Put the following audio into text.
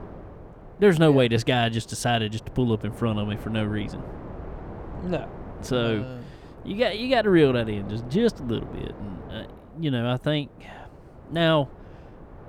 there's no yeah. way this guy just decided just to pull up in front of me for no reason. No. So uh, you got you got to reel that in just just a little bit, and uh, you know I think now